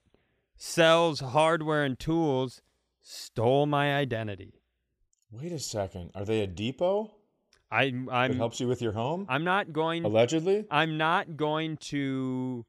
sells hardware and tools stole my identity wait a second are they a depot i I'm, i I'm, helps you with your home i'm not going allegedly i'm not going to